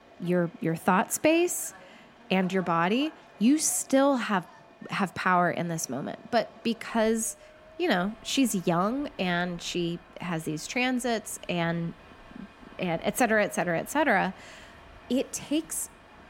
your your thought space and your body, you still have have power in this moment. But because you know she's young and she has these transits and and et cetera, et cetera, et cetera, it takes